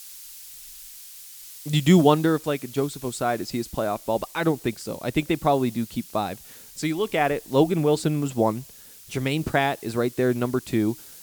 Um, you do wonder if like Joseph O'Side is he his playoff ball, but I don't think so. I think they probably do keep five. So you look at it, Logan Wilson was one, Jermaine Pratt is right there, number two.